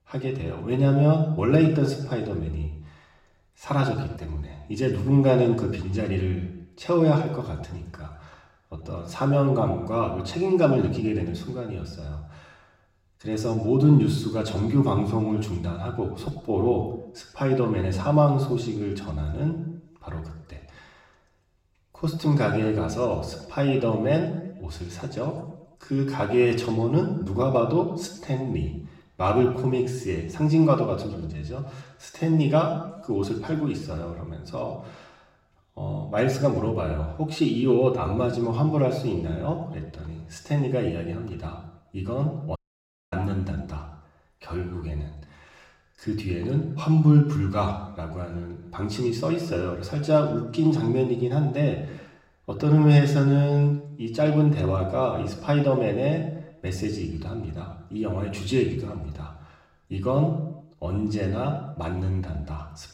하게 돼요. 왜냐하면 원래 있던 스파이더맨이 사라졌기 때문에 이제 누군가는 그 빈자리를 채워야 할것 같으니까 어떤 사명감과 그리고 책임감을 느끼게 되는 순간이었어요. 그래서 모든 뉴스가 정규 방송을 중단하고 속보로 스파이더맨의 사망 소식을 전하는 바로 그때 코스튬 가게에 가서 스파이더맨 옷을 사죠. 그 가게의 점원은 누가 봐도 스탠리 마블 코믹스의 상징과도 같은 존재죠 스탠리가 그 옷을 팔고 있어요 그러면서 어, 마일스가 물어봐요 혹시 이옷안 맞으면 환불할 수 있나요 그랬더니 스탠리가 이야기합니다 이건 언제나 맞는단다 결국에는 그 뒤에는 환불 불가라고 하는 방침이 써 있어요 살짝 웃긴 장면이긴 한데 어떤 의미에서는 이 짧은 대화가 이 스파이더맨의 메시지이기도 합니다. 이 영화의 주제이기도 합니다. 이건 언제나 맞는단다.